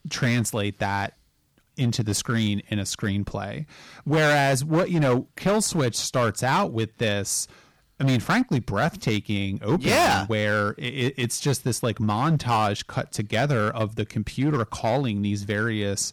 translate that into the screen in a screenplay. Whereas what you know, Kill Switch starts out with this. I mean, frankly, breathtaking opening yeah. where it's just this like montage cut together of the computer calling these various,